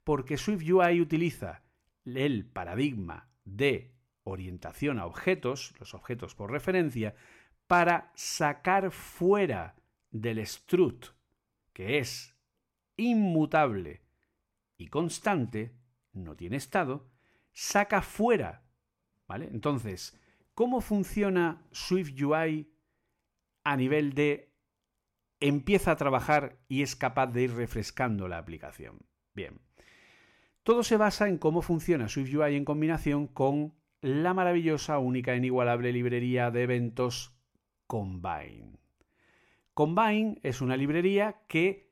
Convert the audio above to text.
Porque Swift UI utiliza el paradigma de Orientación a objetos, los objetos por referencia, para sacar fuera del strut, que es inmutable y constante, no tiene estado, saca fuera. ¿Vale? Entonces, ¿cómo funciona SwiftUI a nivel de empieza a trabajar y es capaz de ir refrescando la aplicación? Bien, todo se basa en cómo funciona SwiftUI en combinación con... La maravillosa única e inigualable librería de eventos Combine. Combine es una librería que